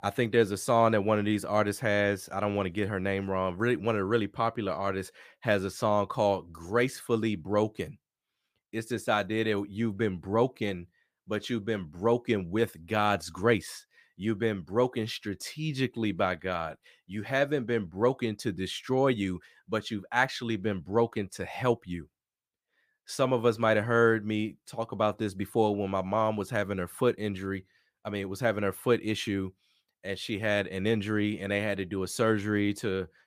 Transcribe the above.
I think there's a song that one of these artists has. I don't want to get her name wrong. Really one of the really popular artists has a song called Gracefully Broken. It's this idea that you've been broken, but you've been broken with God's grace you've been broken strategically by God you haven't been broken to destroy you but you've actually been broken to help you some of us might have heard me talk about this before when my mom was having her foot injury I mean it was having her foot issue and she had an injury and they had to do a surgery to